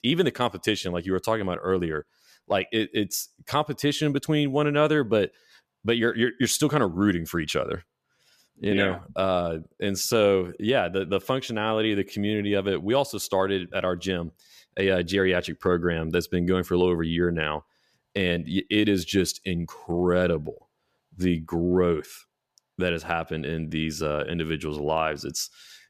even the competition like you were talking about earlier like it, it's competition between one another but but you're, you're you're still kind of rooting for each other you yeah. know uh, and so yeah the the functionality the community of it we also started at our gym a, a geriatric program that's been going for a little over a year now and it is just incredible the growth that has happened in these uh, individuals' lives. It's